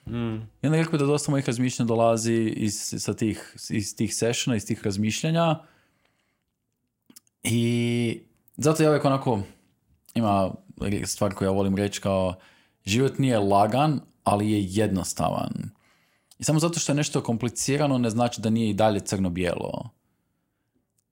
Mm. I onda rekao da dosta mojih razmišljenja dolazi iz sa tih sešna iz tih, tih razmišljanja. I zato ja uvijek onako, ima stvar koju ja volim reći kao, život nije lagan, ali je jednostavan. I samo zato što je nešto komplicirano, ne znači da nije i dalje crno-bijelo.